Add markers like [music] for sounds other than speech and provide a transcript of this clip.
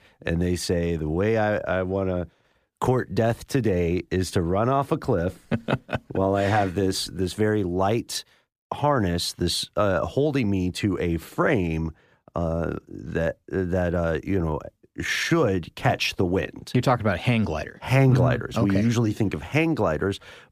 and they say the way i i want to court death today is to run off a cliff [laughs] while i have this this very light harness this uh, holding me to a frame uh that that uh you know should catch the wind. You're talking about hang glider. Hang gliders. Mm, okay. We usually think of hang gliders,